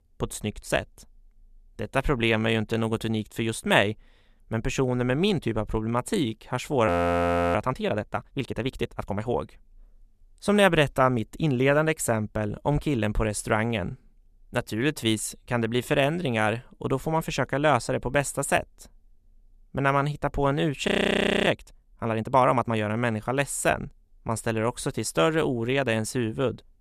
på ett snyggt sätt. Detta problem är ju inte något unikt för just mig, men personer med min typ av problematik har svårare att hantera detta, vilket är viktigt att komma ihåg. Som när jag berättade mitt inledande exempel om killen på restaurangen. Naturligtvis kan det bli förändringar och då får man försöka lösa det på bästa sätt. Men när man hittar på en ursäkt handlar det inte bara om att man gör en människa ledsen, man ställer också till större oreda i ens huvud